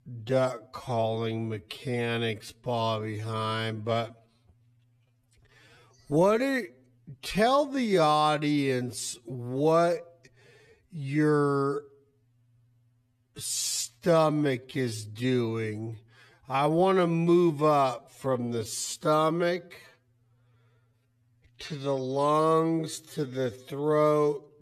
duck calling mechanics bobby behind but what it tell the audience what your stomach is doing i want to move up from the stomach to the lungs, to the throat,